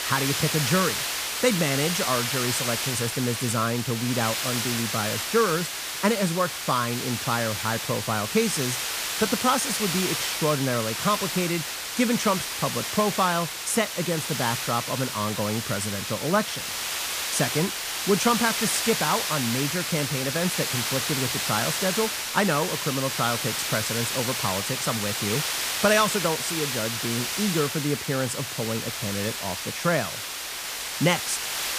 how do you pick a jury? They'd manage our jury selection system is designed to weed out unduly biased jurors, and it has worked fine in prior high profile cases. But the process would be extraordinarily complicated given Trump's public profile set against the backdrop of an ongoing presidential election. Second, would Trump have to skip out on major campaign events that conflicted with the trial schedule? I know a criminal trial takes precedence over politics, I'm with you. But I also don't see a judge being eager for the appearance of pulling a candidate off the trail. Next,